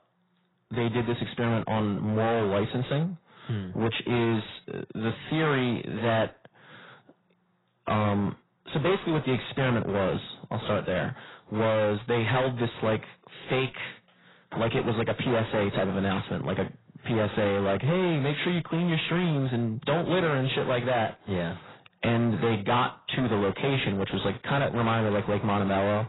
they did this experiment on moral licensing mm. which is the theory that um so basically what the experiment was i'll start there was they held this like fake, like it was like a PSA type of announcement, like a PSA, like, hey, make sure you clean your streams and don't litter and shit like that. Yeah. And they got to the location, which was like kind of reminded me of like Lake Montemello,